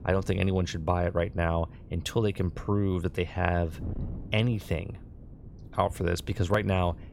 I don't think anyone should buy it right now until they can prove that they have anything out for this. Because right now